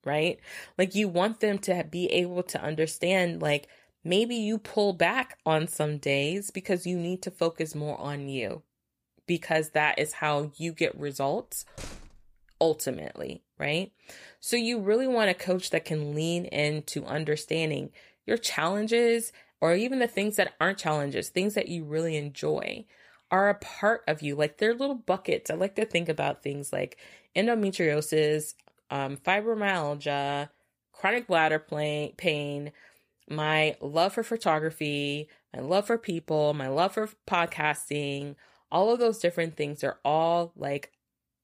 right? Like you want them to be able to understand, like maybe you pull back on some days because you need to focus more on you because that is how you get results ultimately right so you really want a coach that can lean into understanding your challenges or even the things that aren't challenges things that you really enjoy are a part of you like they're little buckets i like to think about things like endometriosis um, fibromyalgia chronic bladder pain my love for photography my love for people my love for podcasting all of those different things are all like